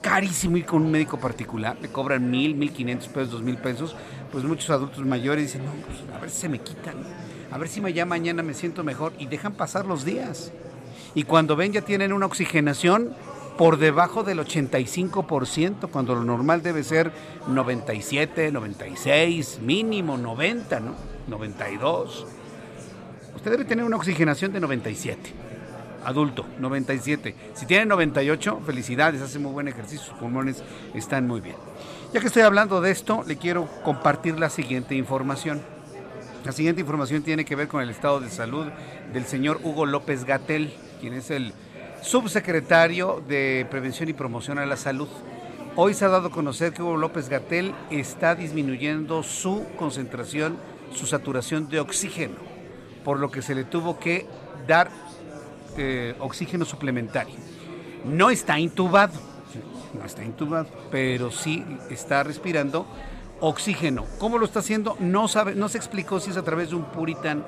carísimo ir con un médico particular, le cobran mil, mil, quinientos pesos, dos mil pesos, pues muchos adultos mayores dicen, no, pues a ver si se me quita, ¿no? A ver si ya mañana me siento mejor y dejan pasar los días. Y cuando ven ya tienen una oxigenación por debajo del 85%, cuando lo normal debe ser 97, 96, mínimo 90, ¿no? 92. Usted debe tener una oxigenación de 97. Adulto, 97. Si tiene 98, felicidades, hace muy buen ejercicio, sus pulmones están muy bien. Ya que estoy hablando de esto, le quiero compartir la siguiente información. La siguiente información tiene que ver con el estado de salud del señor Hugo López Gatel, quien es el subsecretario de Prevención y Promoción a la Salud. Hoy se ha dado a conocer que Hugo López Gatel está disminuyendo su concentración, su saturación de oxígeno, por lo que se le tuvo que dar... Eh, oxígeno suplementario no está intubado sí, no está intubado pero sí está respirando oxígeno cómo lo está haciendo no sabe no se explicó si es a través de un puritan